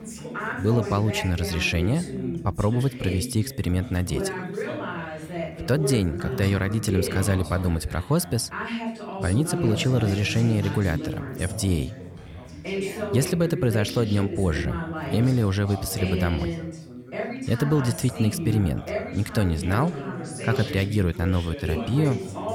Было получено разрешение попробовать провести эксперимент на детях. В тот день, когда ее родителям сказали подумать про хоспис, больница получила разрешение регулятора, FDA. Если бы это произошло днем позже, Эмили уже выписали бы домой. Это был действительно эксперимент. Никто не знал, как отреагирует на новую терапию